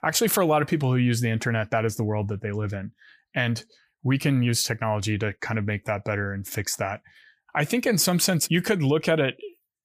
Actually, for a lot of people who use the internet, that is the world that they live in. And we can use technology to kind of make that better and fix that. I think in some sense you could look at it